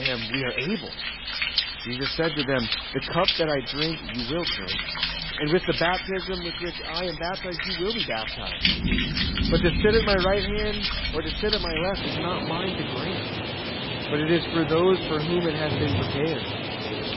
him, We are able. Jesus said to them, "The cup that I drink, you will drink, and with the baptism with which I am baptized, you will be baptized. but to sit at my right hand or to sit at my left is not mine to grant, but it is for those for whom it has been prepared."